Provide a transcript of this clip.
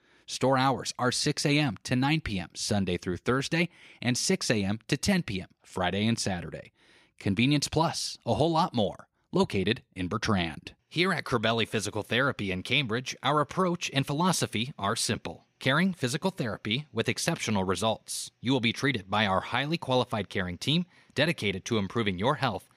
Store hours are 6 a.m. to 9 p.m. Sunday through Thursday, and 6 a.m. to 10 p.m. Friday and Saturday. Convenience Plus, a whole lot more, located in Bertrand. Here at Kerbelli Physical Therapy in Cambridge, our approach and philosophy are simple caring physical therapy with exceptional results. You will be treated by our highly qualified caring team dedicated to improving your health